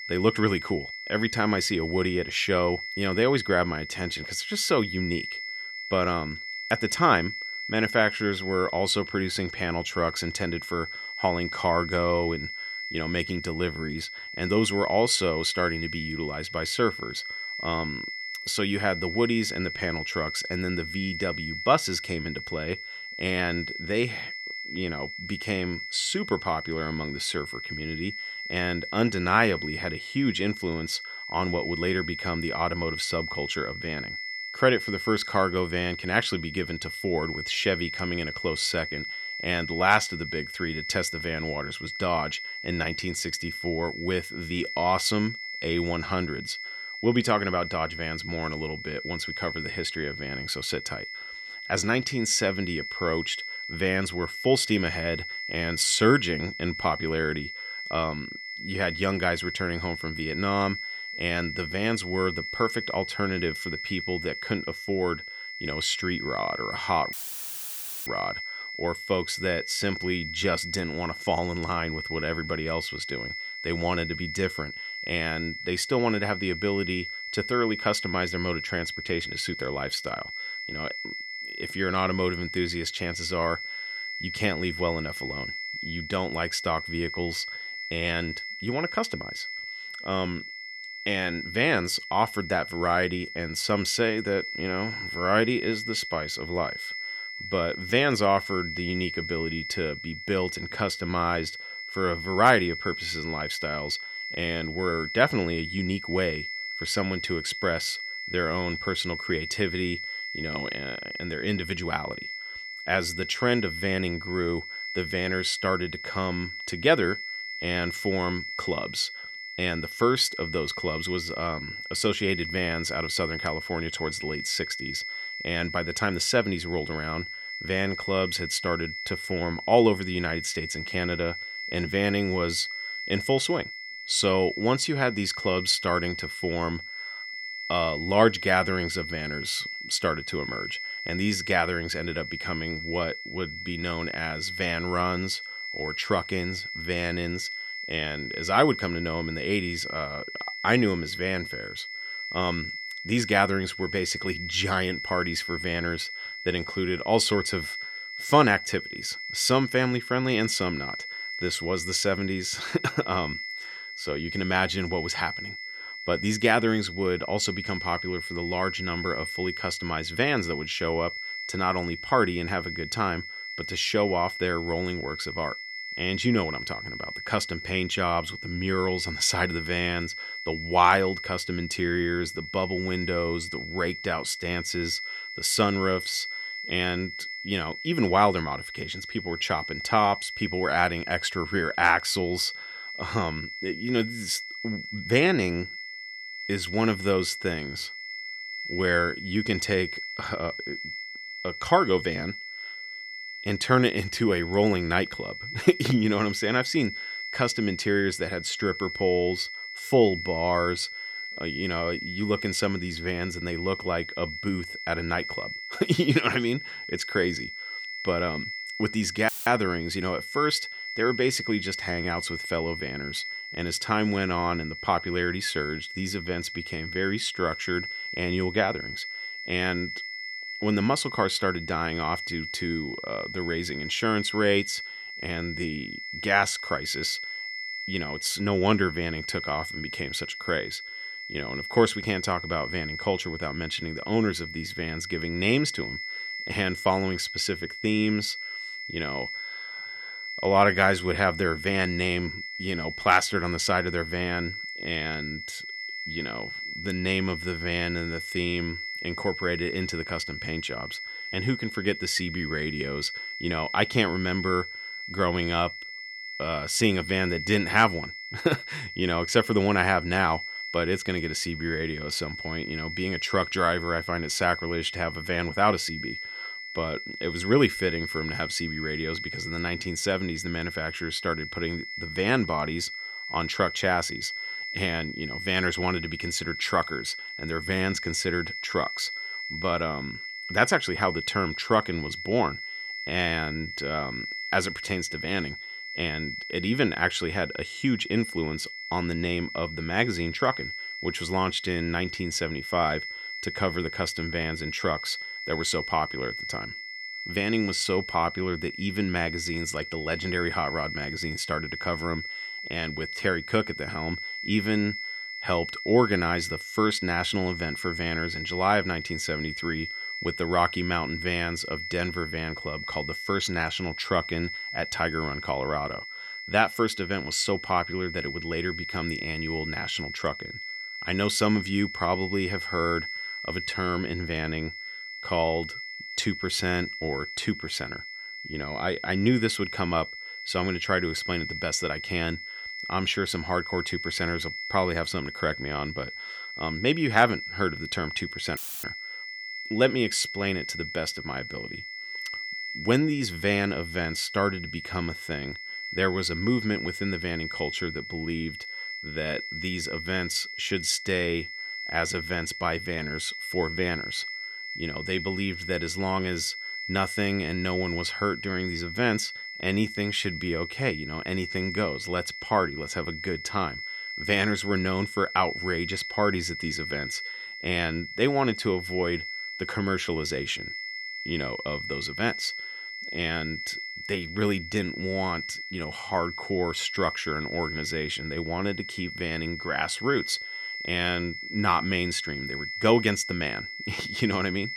they looked really cool. Every time I see a Woody at a show, you know, they always grab my attention cuz they're just so unique. But um at the time, manufacturers were also producing panel trucks intended for hauling cargo and you know making deliveries. and those were also starting to be utilized by surfers. Um, so you had the Woodies and the panel trucks, and then the VW buses came into play, and they, you know, became super popular among the surfer community and undeniably had a huge influence on what would later become the automotive subculture of Vanning credit for the first cargo van can actually be given to Ford with Chevy coming in a close second and last of the big 3 to test the van waters was Dodge in 1964 with the awesome A100s. We'll be talking about Dodge vans more in a little bit once we cover the history of vanning so sit tight. As 1970 approached, vans were full steam ahead and surging in popularity. Um you had young guys returning home from vietnam and the vans were the perfect alternative for the people that couldn't afford you know a street rod or a hot rod or folks that simply just didn't want to fall in line with what everybody else was doing they wanted to be different and they still wanted to have the ability to thoroughly customize their mode of transportation to suit their lifestyle you know if you're an automotive enthusiast chances are you can't leave well enough alone you don't like stock vehicles and you want to customize. Um, and vans offered that variety. And some say that, you know, variety is the spice of life. But vans offered the unique ability to be built and customized for a variety of purposes and lifestyles, and were definitely a unique way for someone to express their own personal creativity, you know, and their individuality. As the trend of vanning grew, the vanners started to come together and form clubs and the first of those clubs was um, associated vans out of southern california towards the late 60s and by the time the 70s rolled around van clubs had started to form all over the united states and canada and vanning was in full swing so once you had these clubs starting to form uh, large gatherings of vanners started to emerge and these gatherings ended up becoming what would be known as van runs or truck ins, van ins, and as I would come to know them in the 80s, uh, I knew them as van fairs. Um, these gatherings were basically giant parties for vanners that included all sorts of fun activities, some family friendly and some not. This was the 70s, um, so you can imagine what was happening. But these gatherings would also become popular for the large number of fully customized vans that would show up to not only party and have a good time, but to show off their rolling works of art. And you know what I'm talking about. The custom paint jobs with the murals on the side of the vans, the wild custom interiors, the bubble windows, the raked-out stances, the sunroofs, and, you know, even wilder modifications. People were chopping tops. People were adding extra rear axles. Um, you know, this, vanning is one of those things where you can take a, a cargo van, and turn it into a rolling nightclub. you know what I'm saying? I've seen custom interiors that had stripper poles, full bars. Uh, you know, you look in some of these vans and they look like a booth at a nightclub. you know what I mean? It's crazy. But um, with these gatherings, you know, at first they were basically just hangouts with fellow vanners. And as time went on and the popularity surged, these events became very structured annual gatherings. And when the muscle cars started dying off due to uh, the raising insurance rates and the gas crisis, you know, it's no wonder vanning took off and became such a craze. You know, and of course, we can't talk about vanning culture without mentioning the owners of these vans giving names to them and following specific themes. You know, a lot of guys would have their van name, you know, plastered on the side of their van and, you know, the name of the van and the theme. Incorporated into the custom paint jobs. And who can forget the CB radios? You know, I can't remember growing up uh, seeing a van that didn't have one, you know, except for the one I have now, but it's going to get a CB radio at some point. You know, being a truck driver, I find it sacrilege to have a van without a CB. But it was really fitting for him to have CB radios because in the 1970s, the manufacturers started putting the van bodies on truck chassis. And you know, vanners wanted to be considered truckers, and their vans considered trucks. But um, that's actually how the term truckin' was born, and um, as it pertains to vanning. And it even actually had a huge influence on the name of the magazine Truckin', which was launched in 1975 to cover the custom vans and trucks that were so popular at the time. Vanning was so popular that even magazines like the legendary Hot Rod magazine started to cover them, and with Terry Cook at the helm, even helped organize the first national event for vanners in July of 1973 with the Rocky Mountain Vans of Denver Van Club called the First National Truckin' at Tiger Run, Colorado. That first event was so popular that it would later become the annual National Truckin'. I know some of you probably have heard of a term in vanning called 2% or 2%er. You know, I, I knew this would come up, so I'm going to try to explain it the best that I can. I'm sure some hardcore 2%ers will probably have something to correct me on, but um, maybe you haven't heard of the term 2%er. Let me explain it to the best of my ability. When these van events started to become a thing, there was a movement within the vanning culture that believed that these events should stay as events by vanners for vanners you know they believed that as long as nothing and no one was hurt during these events anything should be okay you know anything goes let's party let's have a good time vanners were known for outrageous parties at these events and they wanted to avoid the commercialization you know of those events and they really didn't want you know hardcore structure and organization they wanted to keep vanning grassroots and not mainstream. They would go against the man. you know what I mean?